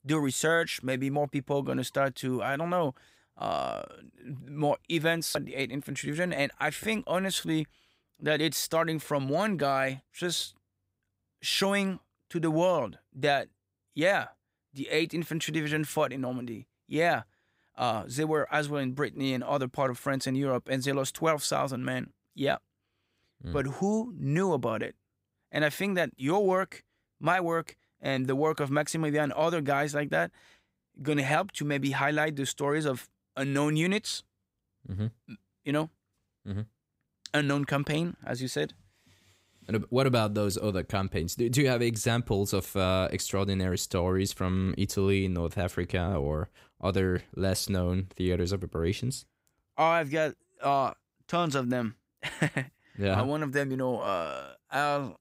do research. maybe more people are going to start to, i don't know, uh, more events on the 8th infantry division. and i think, honestly, that it's starting from one guy just showing to the world that, yeah, the 8th infantry division fought in normandy. yeah. Uh, they were as well in brittany and other parts of france and europe. and they lost 12,000 men. yeah. Mm. but who knew about it? and i think that your work my work and the work of maximilian and other guys like that going to help to maybe highlight the stories of unknown units mm-hmm. you know mm-hmm. unknown campaign as you said and what about those other campaigns do, do you have examples of uh, extraordinary stories from italy north africa or other less known theaters of operations oh i've got uh, tons of them yeah uh, one of them you know uh I'll,